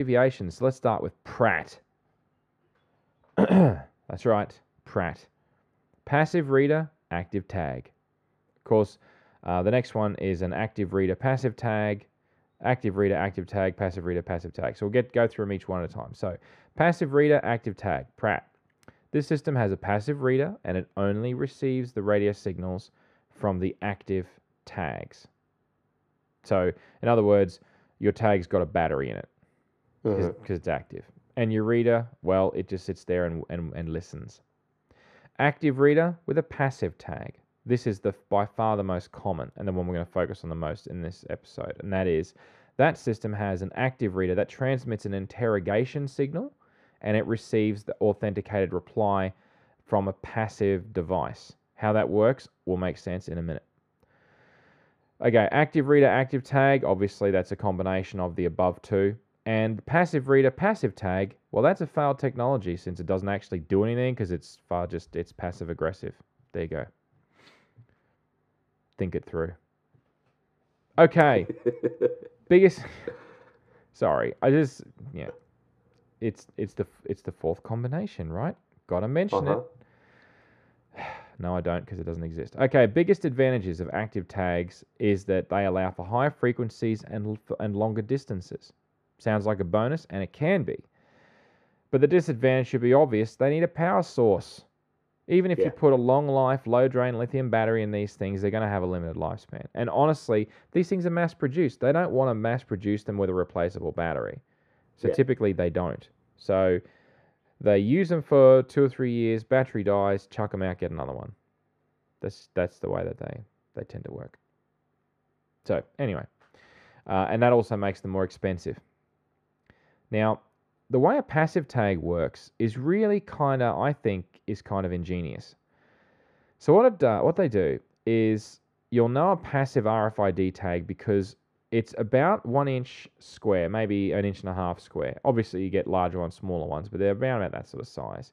So let's start with Pratt. that's right pratt passive reader active tag of course uh, the next one is an active reader passive tag active reader active tag passive reader passive tag so we'll get go through them each one at a time so passive reader active tag pratt this system has a passive reader and it only receives the radio signals from the active tags so in other words your tag's got a battery in it because uh-huh. it's active and your reader well it just sits there and, and, and listens active reader with a passive tag this is the by far the most common and the one we're going to focus on the most in this episode and that is that system has an active reader that transmits an interrogation signal and it receives the authenticated reply from a passive device how that works will make sense in a minute okay active reader active tag obviously that's a combination of the above two and passive reader, passive tag, well that's a failed technology since it doesn't actually do anything because it's far just it's passive aggressive. There you go. Think it through. Okay. biggest sorry, I just yeah. It's it's the it's the fourth combination, right? Gotta mention uh-huh. it. No, I don't because it doesn't exist. Okay, biggest advantages of active tags is that they allow for higher frequencies and, and longer distances. Sounds like a bonus, and it can be, but the disadvantage should be obvious. They need a power source. Even if yeah. you put a long-life, low-drain lithium battery in these things, they're going to have a limited lifespan. And honestly, these things are mass-produced. They don't want to mass-produce them with a replaceable battery, so yeah. typically they don't. So they use them for two or three years, battery dies, chuck them out, get another one. That's that's the way that they they tend to work. So anyway, uh, and that also makes them more expensive. Now, the way a passive tag works is really kind of, I think, is kind of ingenious. So what it, uh, what they do is you'll know a passive RFID tag because it's about one inch square, maybe an inch and a half square. Obviously, you get larger ones, smaller ones, but they're around about that sort of size.